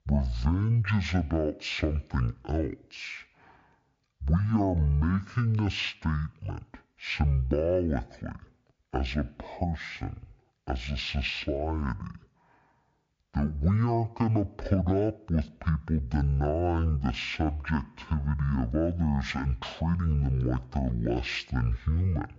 Revenge is about something else. We are making a statement, symbolically, as a person, as a society, that we aren't going to put up with people denying the subjectivity of others and treating them like they're less than human.